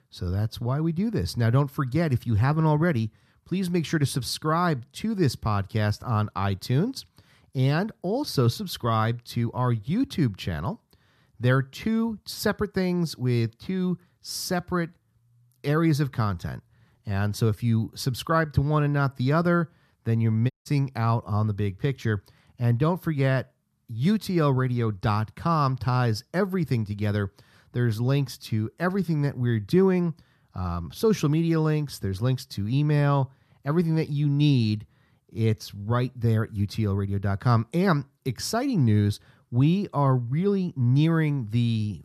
So that's why we do this. Now, don't forget, if you haven't already, please make sure to subscribe to this podcast on iTunes and also subscribe to our YouTube channel. They're two separate things with two separate areas of content. And so if you subscribe to one and not the other, then you're missing out on the big picture. And don't forget, utlradio.com ties everything together. There's links to everything that we're doing um, social media links, there's links to email, everything that you need. It's right there at utlradio.com. And exciting news. We are really nearing the